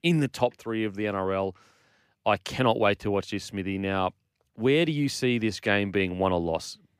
in the top three of the NRL. I cannot wait to watch this, Smithy. Now, where do you see this game being won or lost?